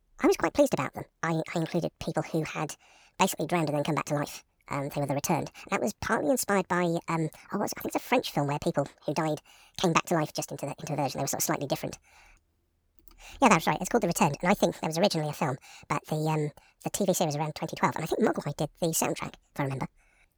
I was quite pleased about them. I, I included people who had basically drowned and then come back to life. Um, they were the returned. and That was partly inspired by, um, oh, was it? I think it's a French film where people who died came back to life just into, the, into a version. They were sort of slightly different. Yeah, that's right. It's called The Returned and I think there was originally a film, but the um the T V series around twenty twelve and I think Mogwai did the soundtrack, if I remember.